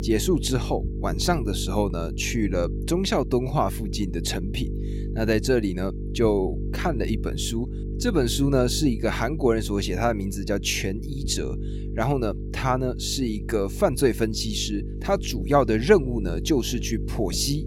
结束之后晚上的时候呢，去了忠孝敦化附近的诚品。那在这里呢，就看了一本书。这本书呢是一个韩国人所写，他的名字叫全一哲。然后呢，他呢是一个犯罪分析师，他主要的任务呢就是去剖析